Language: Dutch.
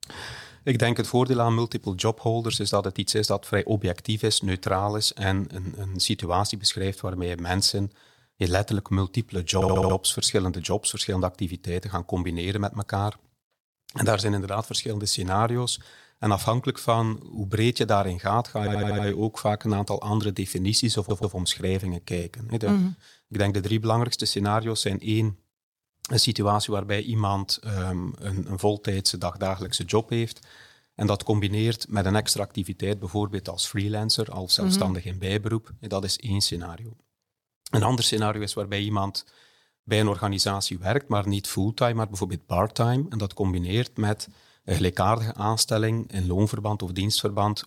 Ik denk het voordeel aan multiple jobholders is dat het iets is dat vrij objectief is, neutraal is en een, een situatie beschrijft waarmee mensen in letterlijk multiple jobs, verschillende jobs, verschillende activiteiten gaan combineren met elkaar. En daar zijn inderdaad verschillende scenario's. En afhankelijk van hoe breed je daarin gaat, ga je ook vaak een aantal andere definities of omschrijvingen kijken. De, mm-hmm. Ik denk de drie belangrijkste scenario's zijn één, een situatie waarbij iemand um, een, een voltijdse, dagdagelijkse job heeft en dat combineert met een extra activiteit, bijvoorbeeld als freelancer, als zelfstandig mm-hmm. in bijberoep. En dat is één scenario. Een ander scenario is waarbij iemand bij een organisatie werkt, maar niet fulltime, maar bijvoorbeeld parttime. En dat combineert met... Een gelijkaardige aanstelling in loonverband of dienstverband,